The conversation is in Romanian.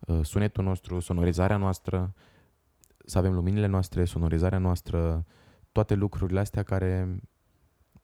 Sunetul nostru, sonorizarea noastră, să avem luminile noastre, sonorizarea noastră, toate lucrurile astea care